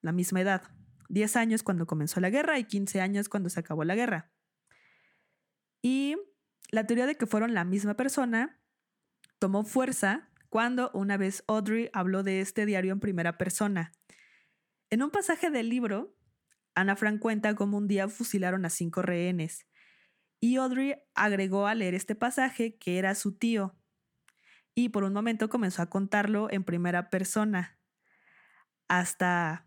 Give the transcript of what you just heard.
la misma edad, 10 años cuando comenzó la guerra y 15 años cuando se acabó la guerra. Y la teoría de que fueron la misma persona tomó fuerza cuando una vez Audrey habló de este diario en primera persona. En un pasaje del libro, Ana Frank cuenta cómo un día fusilaron a cinco rehenes y Audrey agregó a leer este pasaje que era su tío y por un momento comenzó a contarlo en primera persona hasta